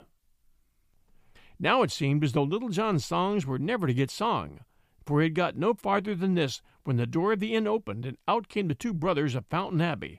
Now it seemed as though Little John's songs were never to get sung, for he had got no farther than this when the door of the inn opened and out came the two brothers of Fountain Abbey,